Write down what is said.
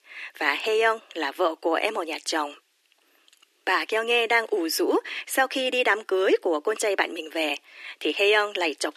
và Hye-young là vợ của em một nhà chồng. Bà Kheo nghe đang ủ rũ sau khi đi đám cưới của con trai bạn mình về, thì Hye-young lại chọc